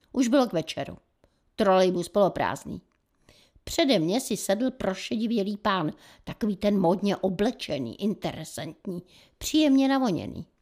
Už bylo k večeru. Trolejbus poloprázdný. Přede mně si sedl prošedivělý pán, takový ten modně oblečený, interesantní, příjemně navoněný